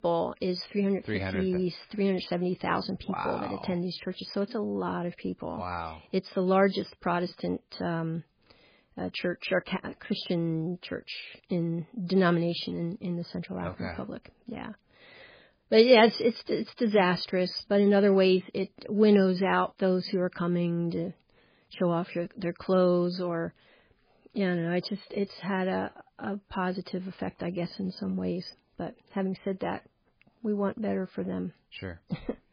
is 350 300, 370000 people wow. that attend these churches so it's a lot of people Wow. it's the largest protestant um, uh, church or ca- christian church in denomination in, in the central african okay. republic yeah but yeah it's it's it's disastrous but in other ways it winnows out those who are coming to show off your, their clothes or yeah you know, i don't know it's just it's had a a positive effect, I guess, in some ways, but having said that, we want better for them, sure